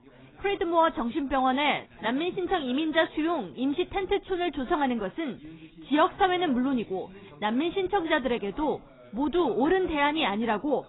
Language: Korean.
크리드모어 정신병원에 난민신청 이민자 수용 임시 텐트촌을 조성하는 것은 지역사회는 물론이고 난민신청자들에게도 모두 옳은 대안이 아니라고